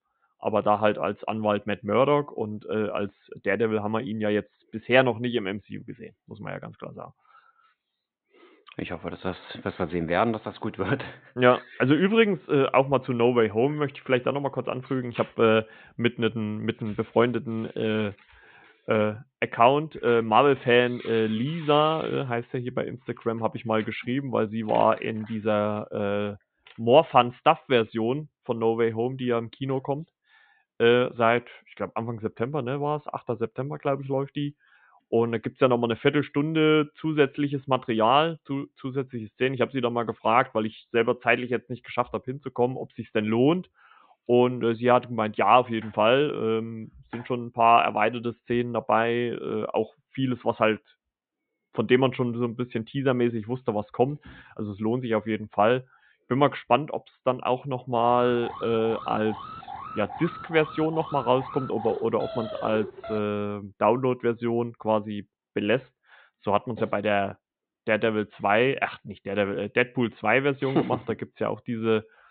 Aber da halt als Anwalt Matt Murdock und äh, als Daredevil haben wir ihn ja jetzt bisher noch nicht im MCU gesehen, muss man ja ganz klar sagen. Ich hoffe, dass das, dass wir sehen werden, dass das gut wird. Ja, also übrigens äh, auch mal zu No Way Home möchte ich vielleicht da nochmal kurz anfügen. Ich habe äh, mit einem ne, mit befreundeten äh, äh, Account, äh, Marvel-Fan äh, Lisa, äh, heißt ja hier bei Instagram, habe ich mal geschrieben, weil sie war in dieser äh, More Fun Stuff-Version von No Way Home, die ja im Kino kommt seit ich glaube Anfang September, ne, war es, 8. September, glaube ich, läuft die. Und da gibt es ja nochmal eine Viertelstunde zusätzliches Material, zu, zusätzliche Szenen. Ich habe sie doch mal gefragt, weil ich selber zeitlich jetzt nicht geschafft habe, hinzukommen, ob sich es denn lohnt. Und äh, sie hat gemeint, ja, auf jeden Fall. Es ähm, sind schon ein paar erweiterte Szenen dabei. Äh, auch vieles, was halt, von dem man schon so ein bisschen teasermäßig wusste, was kommt. Also es lohnt sich auf jeden Fall. Ich bin mal gespannt, ob es dann auch nochmal äh, als ja, Disk-Version mal rauskommt, ob, oder ob man es als äh, Download-Version quasi belässt. So hat man es ja bei der Devil 2, ach nicht, äh, Deadpool 2 Version gemacht. da gibt es ja auch diese